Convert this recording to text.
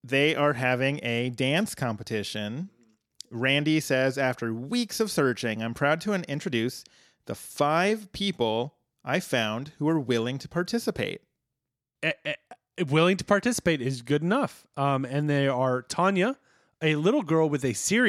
they are having a dance competition. Randy says, after weeks of searching, I'm proud to introduce the five people I found who are willing to participate. Uh, uh, willing to participate is good enough. Um, and they are Tanya. A little girl with a